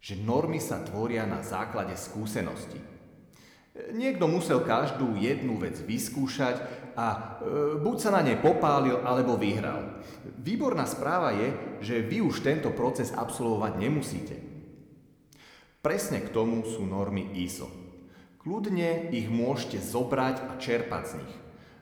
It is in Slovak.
že normy sa tvoria na základe skúseností. Niekto musel každú jednu vec vyskúšať a e, buď sa na nej popálil alebo vyhral. Výborná správa je, že vy už tento proces absolvovať nemusíte. Presne k tomu sú normy ISO. Kľudne ich môžete zobrať a čerpať z nich.